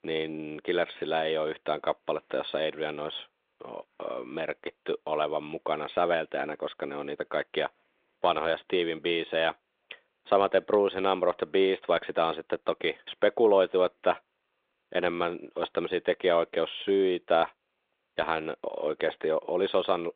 niin Killersillä ei ole yhtään kappaletta, jossa Adrian olisi merkitty olevan mukana säveltäjänä, koska ne on niitä kaikkia vanhoja Steven biisejä. Samaten Bruce ja Number of the Beast, vaikka sitä on sitten toki spekuloitu, että enemmän olisi tämmöisiä tekijäoikeussyitä ja hän oikeasti olisi osannut,